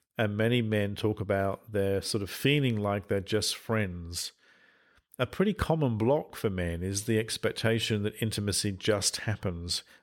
And many men talk about their sort of feeling like they're just friends. A pretty common block for men is the expectation that intimacy just happens